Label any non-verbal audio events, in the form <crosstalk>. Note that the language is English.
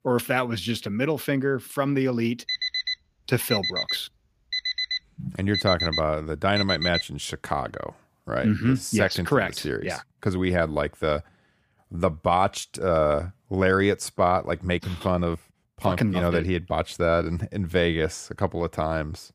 or if that was just a middle finger from the elite to Phil Brooks and you're talking about the dynamite match in Chicago right mm-hmm. the yes, Correct. In the series yeah. cuz we had like the the botched uh lariat spot like making fun of Punk, <sighs> you know that he had botched that in, in Vegas a couple of times